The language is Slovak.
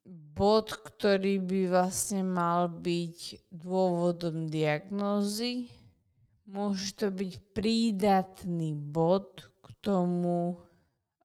bod, ktorý by vlastne mal byť dôvodom diagnózy. Môže to byť prídatný bod k tomu,